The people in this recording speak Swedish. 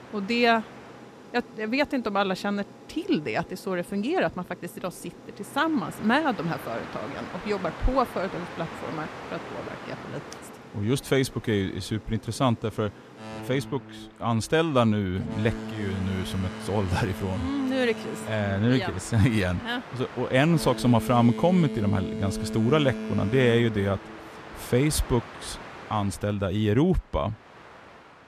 Och det, jag, jag vet inte om alla känner till det, att det är så det fungerar, att man faktiskt idag sitter tillsammans med de här företagen och jobbar på företagsplattformar plattformar för att påverka politiskt. Och just Facebook är ju superintressant, därför Facebooks anställda nu läcker ju nu som ett sold därifrån. Mm, nu är det kris äh, Nu igen. Är det kris, igen. Äh. Och, så, och En sak som har framkommit i de här ganska stora läckorna, det är ju det att Facebooks anställda i Europa